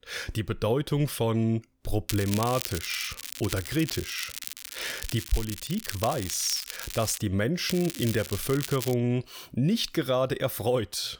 die Bedeutung von problematisch oder kritisch. Die Politik weiß, dass die Menschen in der Bevölkerung nicht gerade erfreut